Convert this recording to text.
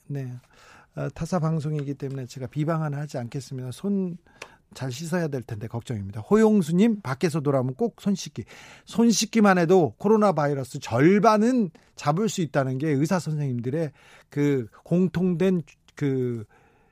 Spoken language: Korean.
타사 방송이기 때문에 제가 비방은 하지 않겠습니다. 손잘 씻어야 될 텐데 걱정입니다. 호용수님 밖에서 돌아오면 꼭손 씻기, 손 씻기만 해도 코로나 바이러스 절반은 잡을 수 있다는 게 의사 선생님들의 그 공통된 그